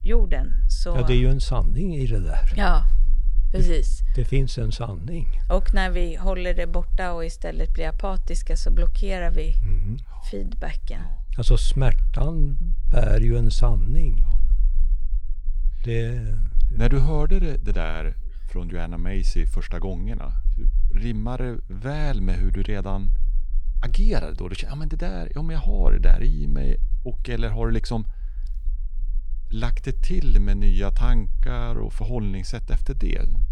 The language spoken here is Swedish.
jorden, så... Ja, det är ju en sanning i det där. Ja, det, precis. Det finns en sanning. Och när vi håller det borta och istället blir apatiska så blockerar vi mm. feedbacken. Alltså, smärtan bär ju en sanning. Ja. Det... När du hörde det där från Joanna Macy första gångerna rimmade det väl med hur du redan... Agerade då? du då? Om ja, ja, jag har det där i mig. Och, eller har du liksom lagt det till med nya tankar och förhållningssätt efter det?